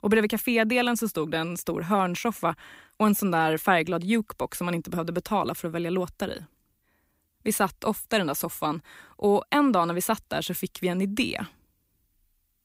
Och Bredvid kafédelen så stod det en stor hörnsoffa och en sån där färgglad jukebox som man inte behövde betala för att välja låtar i. Vi satt ofta i den där soffan och en dag när vi satt där så fick vi en idé.